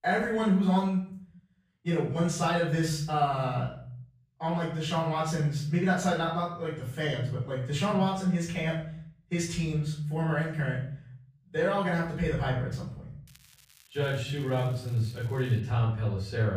everyone who's on you know one side of this uh on like Deshaun Watson's maybe not side not not like the fans but like Deshaun Watson his camp, his teams, former and current, they're all going to have to pay the piper at some point. Judge Sue Robinson's according to Tom Pellicero,